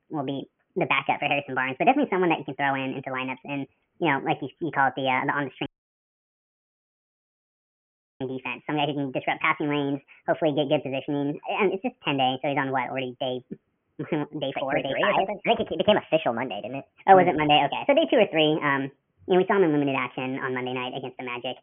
will be the backup for Harrison Barnes, but definitely someone that you can throw in into lineups and. You know, like you you call it the uh, the on the string defense, some guy who can disrupt passing lanes. Hopefully, get good positioning. And it's just ten days, so he's on what already day day four like or, or day three five. Or something? I think it became official Monday, didn't it? Oh, was or it Monday? Like... Okay, so day two or three. um, You know, we saw him in limited action on Monday night against the Magic.